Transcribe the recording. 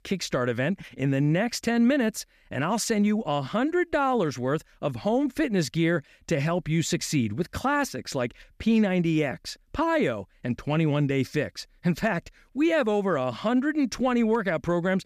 Kickstart event in the next 10 minutes, and I'll send you $100 worth of home fitness gear to help you succeed with classics like P90X, Pio, and 21 Day Fix. In fact, we have over 120 workout programs